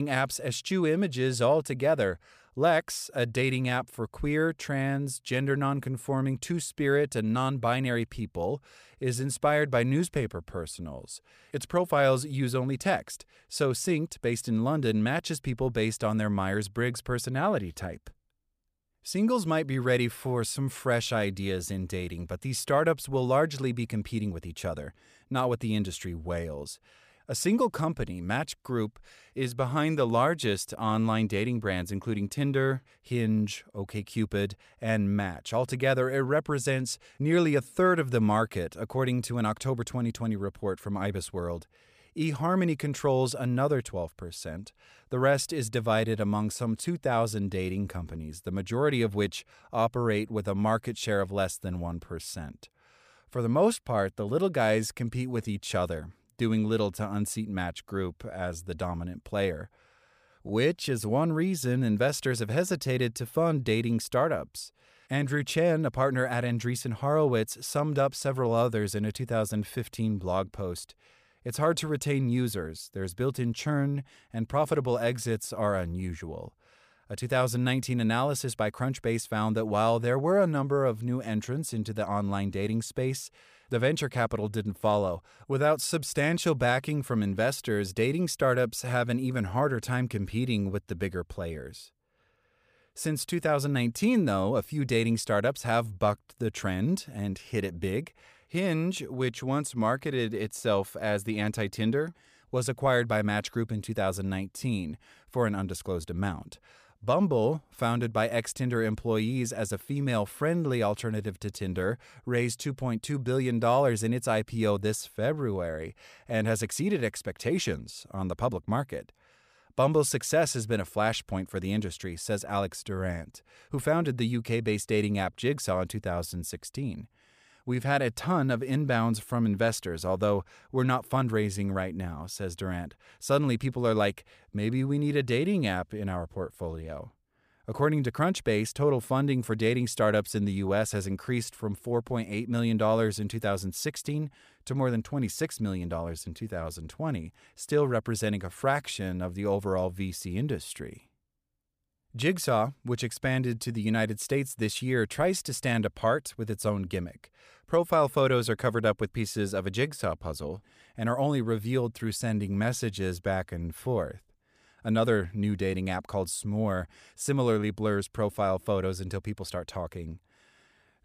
apps eschew images altogether. Lex, a dating app for queer, trans, gender non conforming, two spirit, and non binary people, is inspired by newspaper personals. Its profiles use only text. So Synced, based in London, matches people based on their Myers Briggs personality type. Singles might be ready for some fresh ideas in dating, but these startups will largely be competing with each other, not with the industry whales. A single company, Match Group, is behind the largest online dating brands, including Tinder, Hinge, OKCupid, and Match. Altogether, it represents nearly a third of the market, according to an October 2020 report from IbisWorld. eHarmony controls another 12%. The rest is divided among some 2,000 dating companies, the majority of which operate with a market share of less than 1%. For the most part, the little guys compete with each other. Doing little to unseat Match Group as the dominant player. Which is one reason investors have hesitated to fund dating startups. Andrew Chen, a partner at Andreessen Horowitz, summed up several others in a 2015 blog post It's hard to retain users, there's built in churn, and profitable exits are unusual. A 2019 analysis by Crunchbase found that while there were a number of new entrants into the online dating space, the venture capital didn't follow. Without substantial backing from investors, dating startups have an even harder time competing with the bigger players. Since 2019, though, a few dating startups have bucked the trend and hit it big. Hinge, which once marketed itself as the anti Tinder, was acquired by Match Group in 2019 for an undisclosed amount. Bumble, founded by ex-Tinder employees as a female-friendly alternative to Tinder, raised $2.2 billion in its IPO this February and has exceeded expectations on the public market. Bumble's success has been a flashpoint for the industry, says Alex Durant, who founded the UK-based dating app Jigsaw in 2016. We've had a ton of inbounds from investors, although we're not fundraising right now, says Durant. Suddenly, people are like, maybe we need a dating app in our portfolio. According to Crunchbase, total funding for dating startups in the U.S. has increased from $4.8 million in 2016 to more than $26 million in 2020, still representing a fraction of the overall VC industry. Jigsaw, which expanded to the United States this year, tries to stand apart with its own gimmick. Profile photos are covered up with pieces of a jigsaw puzzle and are only revealed through sending messages back and forth. Another new dating app called S'more similarly blurs profile photos until people start talking.